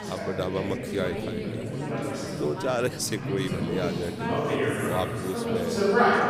आपका ढाबा मक्खियाँ खाएंगी दो चार ऐसे कोई भले आ जाए कभी और आपके उसमें